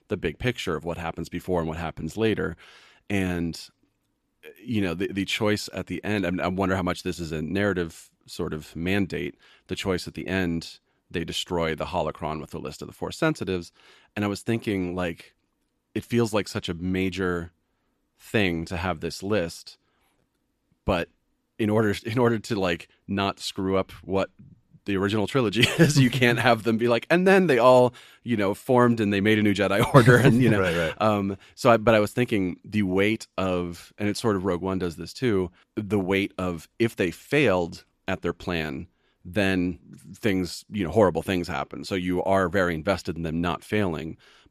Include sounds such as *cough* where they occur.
the big picture of what happens before and what happens later, and you know the, the choice at the end i wonder how much this is a narrative sort of mandate the choice at the end they destroy the holocron with the list of the four sensitives and i was thinking like it feels like such a major thing to have this list but in order in order to like not screw up what the original trilogy is you can't have them be like and then they all you know formed and they made a new jedi order and you know *laughs* right, right. um so i but i was thinking the weight of and it's sort of rogue one does this too the weight of if they failed at their plan then things you know horrible things happen so you are very invested in them not failing